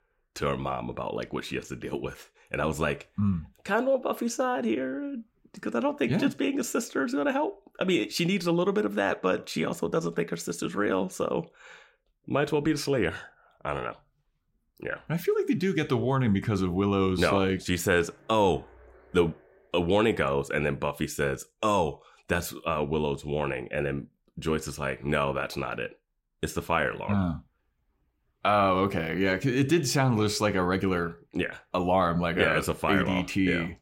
to her mom about like what she has to deal with. And I was like, mm. kind of on Buffy side here because I don't think yeah. just being a sister is going to help. I mean, she needs a little bit of that, but she also doesn't think her sister's real, so might as well be the Slayer. I don't know. Yeah, I feel like they do get the warning because of Willow's. No. Like she says, "Oh, the." a Warning goes, and then Buffy says, Oh, that's uh Willow's warning. And then Joyce is like, No, that's not it, it's the fire alarm. Oh, oh okay, yeah, it did sound just like a regular, yeah, alarm, like, Yeah, it's a fire, yeah.